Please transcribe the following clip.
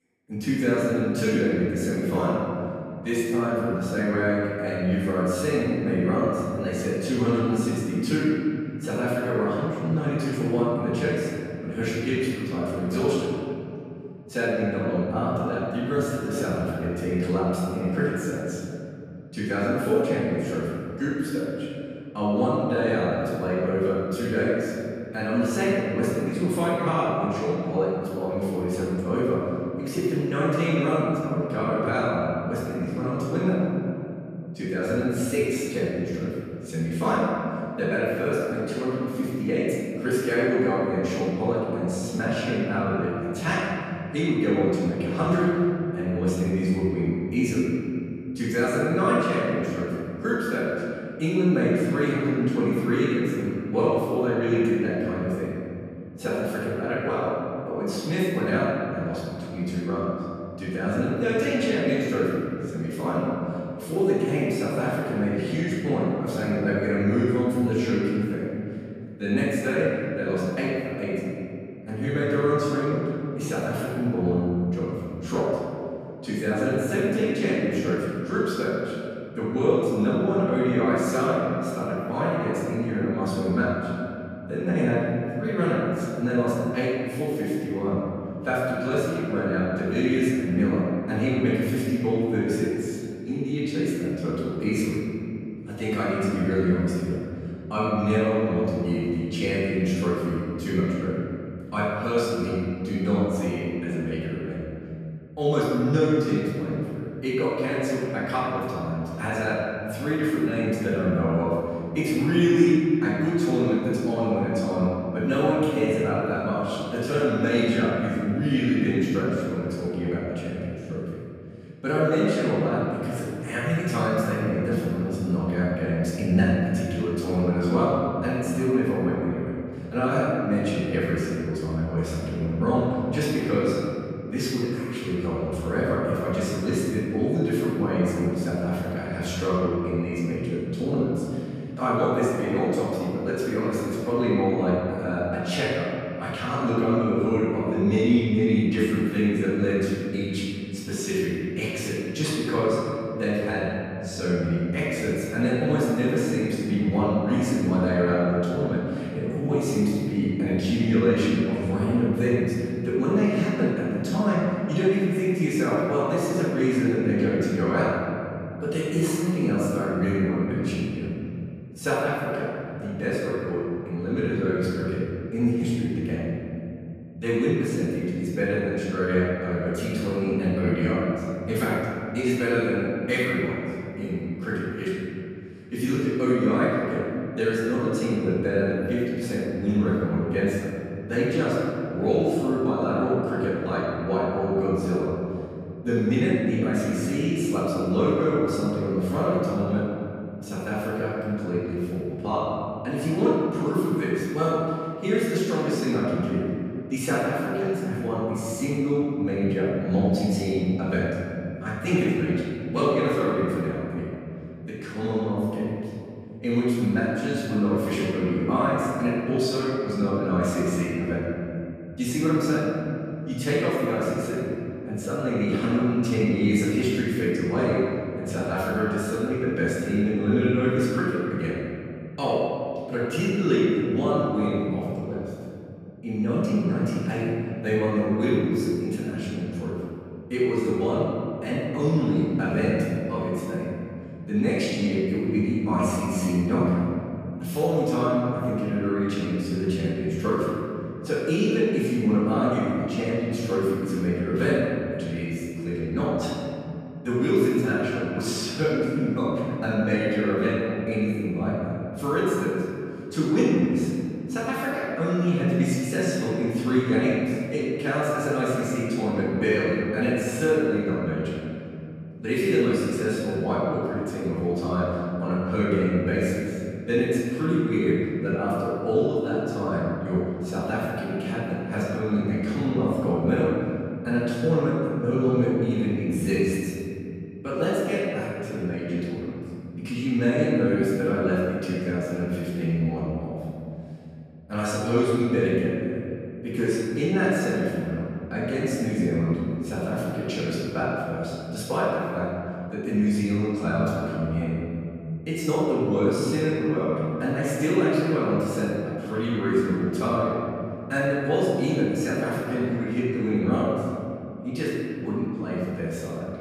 In 2002, they made the semi final. This time, Vrindasawag and Yuvraj Singh made runs and they set 262. South Africa were 192 for one in the chase when Herschel Gibbs retired from exhaustion. Sadly, not long after that, the rest of the South African team collapsed in a cricket sense. 2004 Champions Trophy, group stage, a one-day out that was played over two days. And on the second, the West Indies were fighting hard when Sean Pollock was bowling the 47th over. He was hit for 19 runs by Ricardo Powell, and the West Indies went on to win that one. 2006 Champions Trophy, semi-final. They batted first to make 258. Chris Gayle would go up against Sean Pollock and smash him out of the attack. He would go on to make 100, and the West Indies would win easily. 2009 Champions Trophy, group stage. England made 323 against them, well before they really did that kind of thing. South Africa batted well, but when Smith went out, they lost by 22 runs. 2013 Champions Trophy, semi final. Before the game, South Africa made a huge point of saying that they were going to move on from the choking thing. The next day, they lost 8 for 80. And who made the runs for England? The South African born Jonathan Trott. 2017 champions trophy group stage the world's number one odi side started fine against india in a must-win match then they had three runouts and they lost 8 for 51 faf duplessis ran out devilliers and miller and he would make a 50-ball 36 india chased that total easily i think i need to be really honest here i would never want to give the champions trophy too much credit i personally do not see it as a major event Almost no teams planned for it. It got cancelled a couple of times, has had three different names that I know of. It's really a good tournament that's on when it's on, but no one cares about it that much. The term major is really being stretched when we're talking about the Champions Trophy. But I mention all that because of how many times they made the finals and knockout games in that particular tournament as well, and it still never went anywhere. And I haven't mentioned every single time where something went wrong just because. This would actually go on forever if I just listed all the different ways in which South Africa have struggled in these major tournaments. I want this to be an autopsy, but let's be honest, it's probably more like uh, a checkup. I can't look under the hood of the many, many different things that led to each specific exit just because they've had so many exits and there almost never seems to be one reason why they're out of the tournament it always seems to be an accumulation of random things that when they happen at the time you don't even think to yourself well this is a reason that they're going to go out but there is something else that i really want to mention here south africa have the best record in limited overs cricket in the history of the game their win percentage is better than australia over t20 and odis in fact it is better than everyone's in cricket history. If you look at ODI cricket, there is not a team with a better than 50% win record against them. They just roll through bilateral cricket like white ball Godzilla. The minute the ICC slaps a logo or something on the front of a tournament, South Africa completely fall apart. And if you want proof of this, well, here's the strongest thing I can give. The South Africans have won a single major multi-team event. I think it's major well, we're going to throw it in for now anyway. The Commonwealth Games, in which the matches were not official ODIs and it also was not an ICC event. Do you see what I'm saying? You take off the ICC and suddenly the 110 years of history fades away and South Africa are just suddenly the best team in limited overs cricket again. Oh, but I did leave one win off the list. In 1998, they won the Wills International Trophy. It was the one and only event of its name the next year it would be the icc knockout the following time i think it had already changed to the champions trophy so even if you want to argue that the champions trophy is a major event which it is clearly not the wills international was certainly not a major event or anything like that for instance to win this South Africa only had to be successful in 3 games. It counts as an ICC tournament barely and it's certainly not major. But if you're the most successful white ball cricket team of all time on a per game basis, then it's pretty weird that after all of that time your South African cabinet has only a Commonwealth Gold Medal and a tournament that no longer even exists. But let's get back to the major tournaments because you may have noticed that I left the 2015 one off. And I suppose we better get there. Because in that semi final, against New Zealand, South Africa chose to bat first, despite the fact that the New Zealand clouds were coming in. It's not the worst sin in the world, and they still actually went on to send a pretty reasonable target. And there was even a South African who would hit the winning runs. He just wouldn't play for their side.